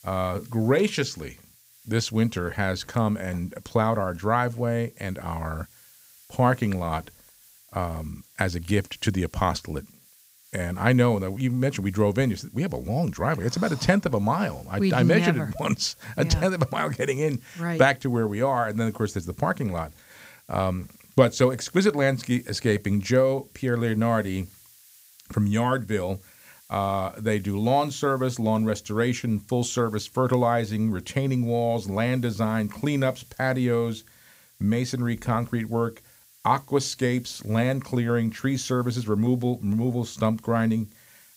graciously this winter has come and plowed our driveway and our Parking lot um, as a gift to the apostolate. And I know that you mentioned we drove in. You said we have a long driveway. It's about a tenth of a mile. We I, never. I measured it once, a yeah. tenth of a mile getting in right. back to where we are. And then, of course, there's the parking lot. Um, but so exquisite Landsca- escaping Joe Pierre Leonardi from Yardville. Uh, they do lawn service, lawn restoration, full service fertilizing, retaining walls, land design, cleanups, patios, masonry, concrete work aquascapes land clearing tree services removal removal, stump grinding